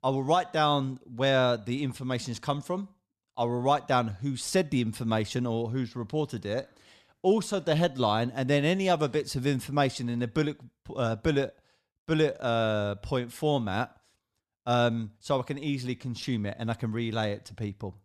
I will write down where the information has come from I will write down who said the information or who's reported it also the headline and then any other bits of information in the bullet uh, bullet. Bullet uh, point format um, so I can easily consume it and I can relay it to people.